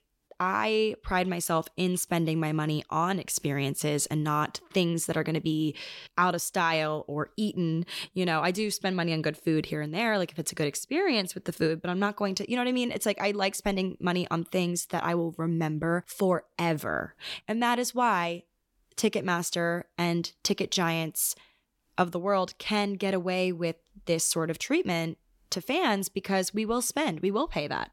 I pride myself in spending my money on experiences and not things that are gonna be out of style or eaten. You know, I do spend money on good food here and there, like if it's a good experience with the food, but I'm not going to, you know what I mean? It's like I like spending money on things that I will remember forever. And that is why Ticketmaster and Ticket Giants of the world can get away with this sort of treatment to fans because we will spend we will pay that